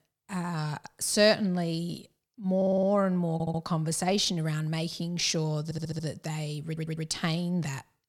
Uh, certainly more and more conversation around making sure that they retain that